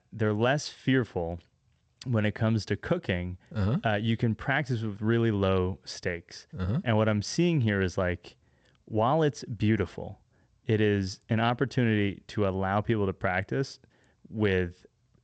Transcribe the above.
they're less fearful when it comes to cooking. Uh-huh. Uh, you can practice with really low stakes, uh-huh. and what I'm seeing here is like, while it's beautiful, it is an opportunity to allow people to practice with,